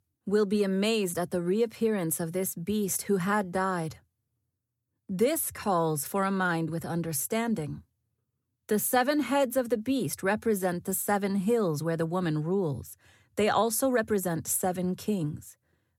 will be amazed at the reappearance of this beast who had died. This calls for a mind with understanding. The seven heads of the beast represent the seven hills where the woman rules. They also represent seven kings.